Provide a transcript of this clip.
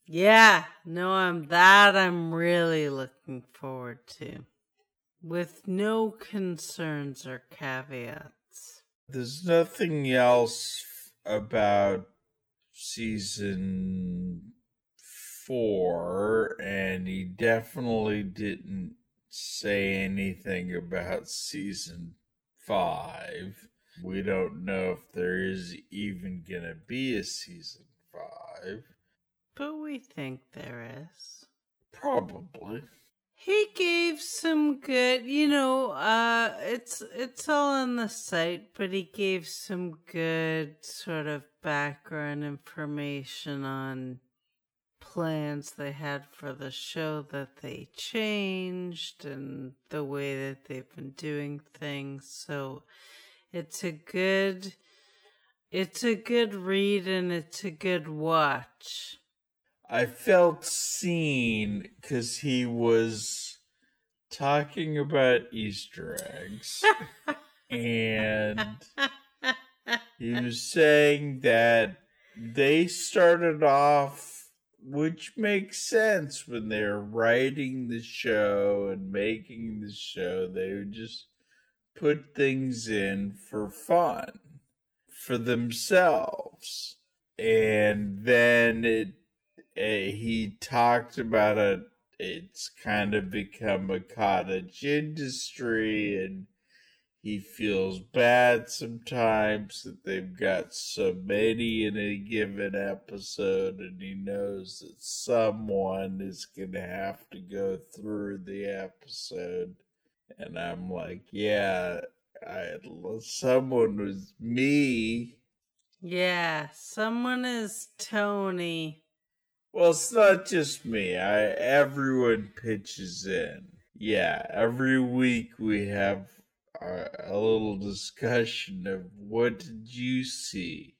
yeah, no, I'm that. I'm really looking forward to with no concerns or caveats. There's nothing else f- about season 4 and he definitely didn't say anything about season 5. We don't know if there is even going to be a season 5, but we think there is. Probably. He gave some good, you know, uh it's it's all in the site, but he gave some good sort of background information on plans they had for the show that they changed and the way that they've been doing things. So, it's a good it's a good read and it's a good watch. I felt seen cuz he was Talking about Easter eggs and he was saying that they started off, which makes sense when they're writing the show and making the show they would just put things in for fun for themselves and then it he talked about it it's kind of become a cottage industry and he feels bad sometimes that they've got so many in a given episode and he knows that someone is gonna have to go through the episode and I'm like, yeah I, someone was me yeah, someone is Tony. Well, it's not just me. I, everyone pitches in. Yeah, every week we have a little discussion of what did you see,